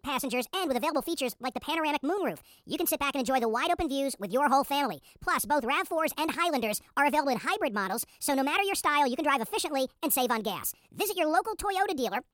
passengers and with available features like the panoramic moonroof. You can sit back and enjoy the wide open views with your whole family. Plus, both RAV4s and Highlanders are available in hybrid models, so no matter your style, you can drive efficiently and save on gas. Visit your local Toyota dealer